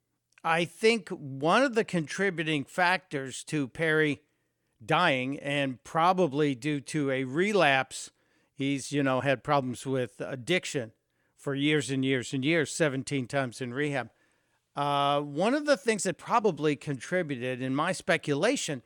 i think one of the contributing factors to perry dying and probably due to a relapse he's you know had problems with addiction for years and years and years 17 times in rehab uh, one of the things that probably contributed in my speculation